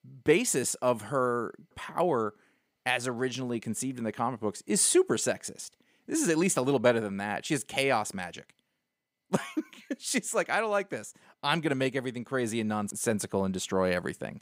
basis of her power as originally conceived in the comic books is super sexist. This is at least a little better than that. She has chaos magic. Like she's like, I don't like this. I'm gonna make everything crazy and nonsensical and destroy everything.